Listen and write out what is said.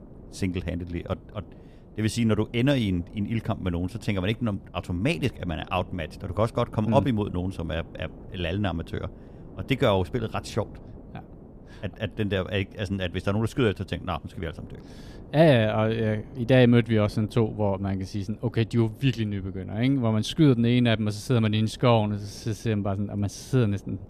single-handedly. Og, og det vil sige, at når du ender i en, i en ildkamp med nogen, så tænker man ikke automatisk, at man er outmatched. Og du kan også godt komme mm. op imod nogen, som er, er alene amatører. Og det gør jo spillet ret sjovt. Ja. At, at, den der, at, at hvis der er nogen, der skyder, så tænker man, at nu skal vi alle sammen dø. Ja, og ja, i dag mødte vi også en to, hvor man kan sige sådan, okay, de er virkelig nybegynder, ikke? hvor man skyder den ene af dem, og så sidder man i skoven, og så sidder man bare sådan, og man sidder næsten,